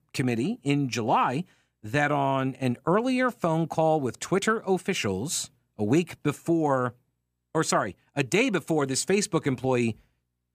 Committee in July that on an earlier phone call with Twitter officials, a week before, or sorry, a day before this Facebook employee